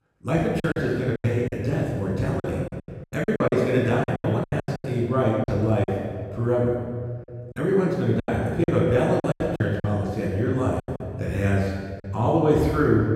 life insurance is going to pay a death, mortality. Everybody's going to die. No one has a right to life forever. Everyone's going to die. If you have a valid life insurance policy on your life that has all the way through,